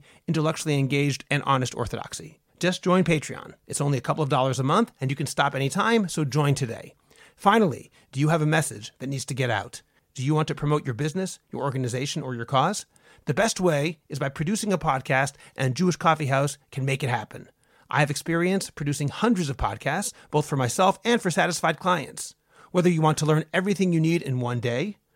intellectually engaged, and honest orthodoxy. Just join Patreon. It's only a couple of dollars a month, and you can stop any time, so join today. Finally, do you have a message that needs to get out? Do you want to promote your business, your organization, or your cause? The best way is by producing a podcast, and Jewish Coffee House can make it happen. I have experience producing hundreds of podcasts, both for myself and for satisfied clients whether you want to learn everything you need in one day